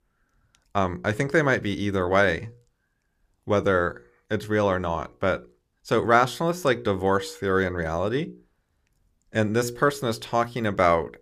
um, i think they might be either way whether it's real or not but so rationalists like divorce theory and reality and this person is talking about